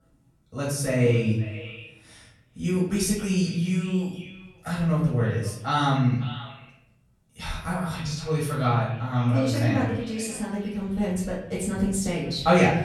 Let's say, you basically you. I don't know what the word is. Um, I, I just totally forgot um, what and I was saying. You're talking saying. about the producers, how they become friends, but it's nothing staged. Oh yeah,